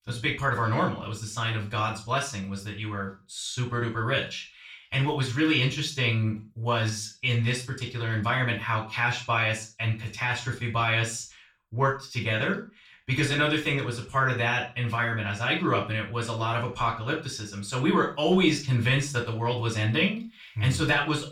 was a big part of our normal. That was the sign of God's blessing was that you were super duper rich. And what was really interesting was in this particular environment how cash bias and catastrophe bias worked together because another thing that was a part of that environment as I grew up in it was a lot of apocalypticism. So we were always convinced that the world was ending, mm-hmm. and so that was